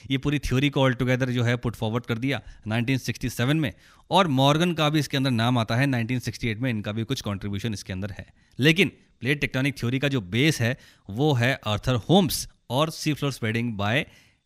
ये पूरी थ्योरी को ऑल टुगेदर जो है पुट फॉरवर्ड कर दिया 1967 में और मॉर्गन का भी इसके अंदर नाम आता है 1968 में इनका भी कुछ कॉन्ट्रीब्यूशन इसके अंदर है लेकिन प्लेट टेक्टोनिक थ्योरी का जो बेस है वो है आर्थर होम्स और सी फ्लोर स्पेडिंग बाय